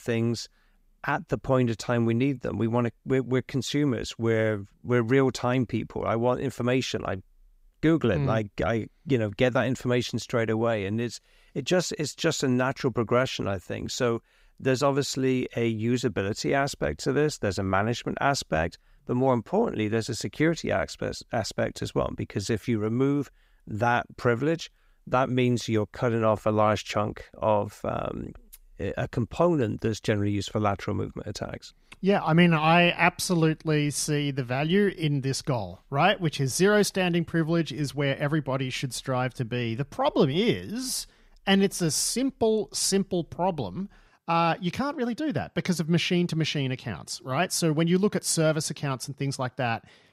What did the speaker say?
things at the point of time we need them. We want to. We're, we're consumers. We're we're real time people. I want information. I Google it. Mm. I I you know get that information straight away. And it's it just it's just a natural progression. I think so. There's obviously a usability aspect to this. There's a management aspect, but more importantly, there's a security aspect as well. Because if you remove that privilege, that means you're cutting off a large chunk of um, a component that's generally used for lateral movement attacks. Yeah, I mean, I absolutely see the value in this goal, right? Which is zero standing privilege is where everybody should strive to be. The problem is, and it's a simple, simple problem. Uh, you can't really do that because of machine to machine accounts, right? So, when you look at service accounts and things like that,